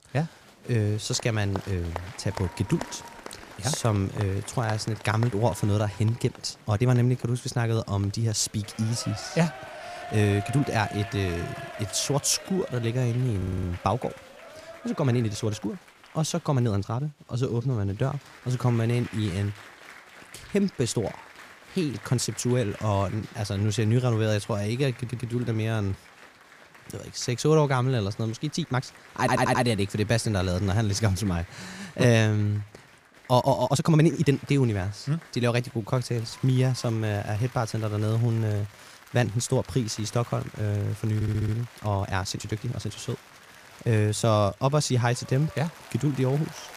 ja. øh, så skal man øh, tage på gedult, ja. som øh, tror jeg er sådan et gammelt ord for noget, der er hengæmpet. Og det var nemlig, kan du huske, at vi snakkede om de her speakeasies. Ja. Øh, gedult er et, øh, et sort skur, der ligger inde i en baggård. Og så går man ind i det sorte skur, og så går man ned ad en trappe, og så åbner man en dør, og så kommer man ind i en. Kæmpe er helt konceptuel, og altså, nu ser jeg nyrenoveret, jeg tror jeg ikke, at Geduld er mere end det var ikke 6-8 år gammel, eller sådan noget. måske 10 max. Ej, det er det ikke, for det er Bastian, der har lavet den, og han er lige så gammel som mig. Okay. Øhm, og, og, og, og så kommer man ind i den, det univers. Mm. De laver rigtig gode cocktails. Mia, som uh, er head bartender dernede, hun uh, vandt en stor pris i Stockholm uh, for nylig, og er sindssygt dygtig og sindssygt sød. Så op og sige hej til dem ja. Geduldt i Aarhus